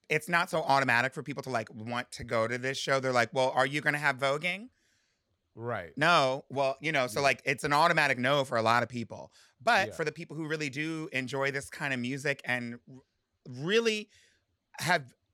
it's not so automatic for people to like want to go to this show. They're like, "Well, are you going to have voguing?" Right. No. Well, you know, so yeah. like it's an automatic no for a lot of people. But yeah. for the people who really do enjoy this kind of music and really have